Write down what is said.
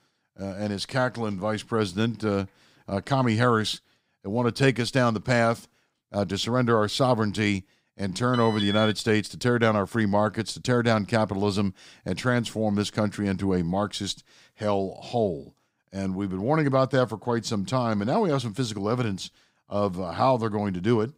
and his cackling Vice President, uh, uh, Kami Harris. And want to take us down the path uh, to surrender our sovereignty and turn over the United States, to tear down our free markets, to tear down capitalism, and transform this country into a Marxist hell hole. And we've been warning about that for quite some time. And now we have some physical evidence of uh, how they're going to do it.